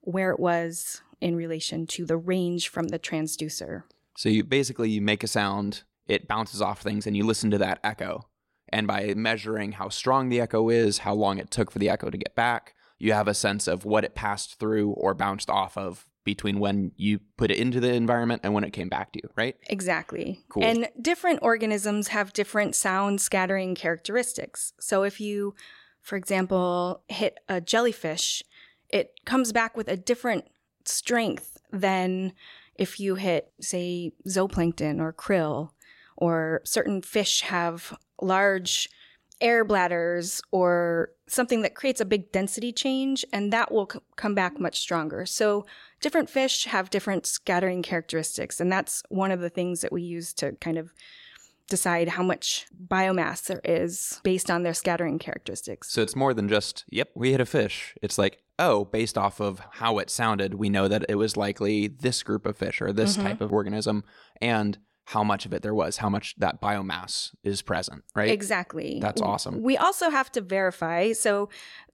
where it was in relation to the range from the transducer. So you basically you make a sound, it bounces off things, and you listen to that echo. And by measuring how strong the echo is, how long it took for the echo to get back, you have a sense of what it passed through or bounced off of between when you put it into the environment and when it came back to you, right? Exactly. Cool. And different organisms have different sound scattering characteristics. So if you, for example, hit a jellyfish, it comes back with a different strength than if you hit, say, zooplankton or krill, or certain fish have large air bladders or something that creates a big density change, and that will c- come back much stronger. So, different fish have different scattering characteristics, and that's one of the things that we use to kind of decide how much biomass there is based on their scattering characteristics. So, it's more than just, yep, we hit a fish. It's like, Oh, based off of how it sounded, we know that it was likely this group of fish or this mm-hmm. type of organism and how much of it there was, how much that biomass is present, right? Exactly. That's awesome. We also have to verify. So